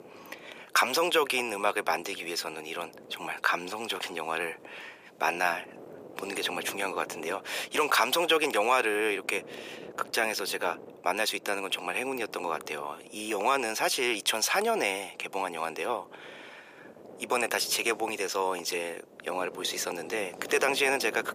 감성적인 음악을 만들기 위해서는 이런 정말 감성적인 영화를 만날 보는 게 정말 중요한 것 같은데요 이런 감성적인 영화를 이렇게 극장에서 제가 만날 수 있다는 건 정말 행운이었던 것 같아요 이 영화는 사실 2004년에 개봉한 영화인데요 이번에 다시 재개봉이 돼서 이제 영화를 볼수 있었는데 그때 당시에는 제가